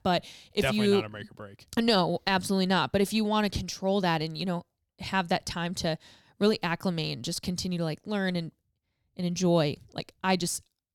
But if Definitely you not a make or break. No, absolutely not. But if you want to control that and you know, have that time to really acclimate and just continue to like learn and and enjoy. Like I just